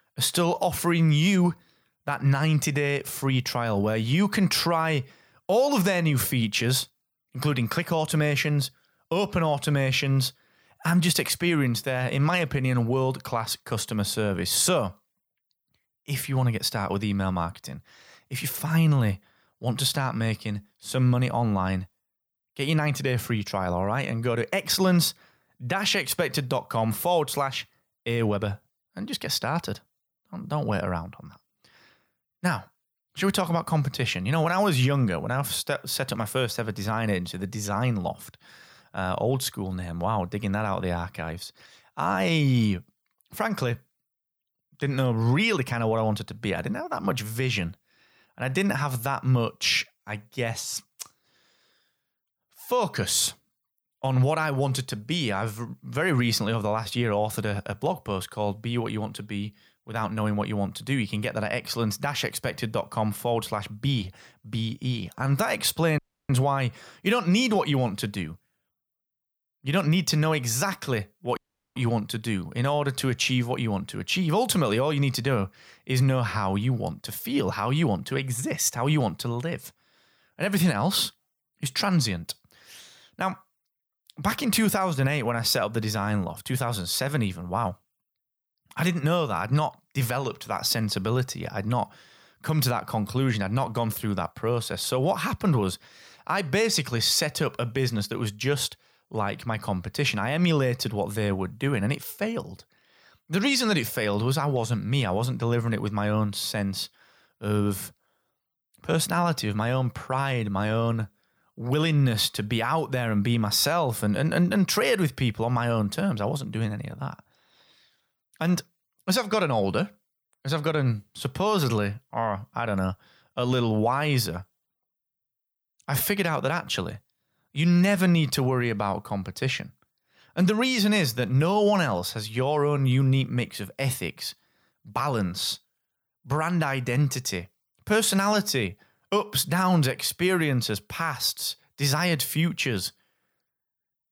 are still offering you that 90-day free trial where you can try all of their new features, including click automations, open automations, and just experience their, in my opinion, world-class customer service. So, if you want to get started with email marketing if you finally want to start making some money online get your 90-day free trial all right and go to excellence-expected.com forward slash and just get started don't, don't wait around on that now should we talk about competition you know when i was younger when i set up my first ever design into the design loft uh old school name wow digging that out of the archives i frankly didn't know really kind of what I wanted to be. I didn't have that much vision. And I didn't have that much, I guess, focus on what I wanted to be. I've very recently, over the last year, authored a, a blog post called Be What You Want to Be Without Knowing What You Want to Do. You can get that at excellence-expected.com forward slash B B E. And that explains why you don't need what you want to do. You don't need to know exactly what you want to do in order to achieve what you want to achieve. Ultimately, all you need to do is know how you want to feel, how you want to exist, how you want to live. And everything else is transient. Now, back in 2008, when I set up the design loft, 2007 even, wow, I didn't know that. I'd not developed that sensibility. I'd not come to that conclusion. I'd not gone through that process. So, what happened was I basically set up a business that was just like my competition. I emulated what they were doing and it failed. The reason that it failed was I wasn't me. I wasn't delivering it with my own sense of personality, of my own pride, my own willingness to be out there and be myself and, and, and, and trade with people on my own terms. I wasn't doing any of that. And as I've gotten older, as I've gotten supposedly, or I don't know, a little wiser, I figured out that actually. You never need to worry about competition. And the reason is that no one else has your own unique mix of ethics, balance, brand identity, personality, ups, downs, experiences, pasts, desired futures.